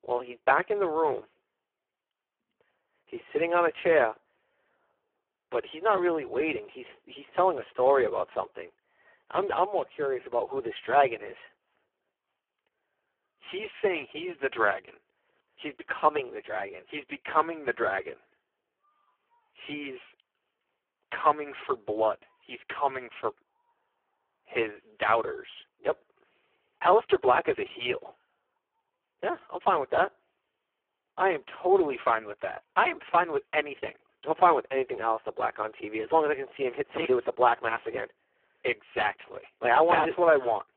Well, he's back in the room. He's sitting on a chair, but he's not really waiting. He's he's telling a story about something. I'm I'm more curious about who this dragon is. He's saying he's the dragon. He's becoming the dragon. He's becoming the dragon. He's. Coming for blood. He's coming for his doubters. Yep. Alistair Black is a heel. Yeah, I'm fine with that. I am totally fine with that. I am fine with anything. I'm fine with anything Alistair Black on TV. As long as I can see him hit somebody Ex- with the black mass again. Exactly. Like I want That's to, what I want.